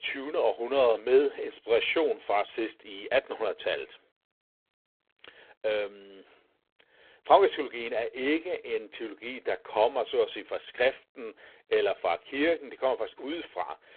20. århundrede med inspiration fra sidst i 1800-tallet. Øhm. Fremgangsteknologien er ikke en teologi, der kommer så at sige fra skriften, eller fra kirken, det kommer faktisk ud fra,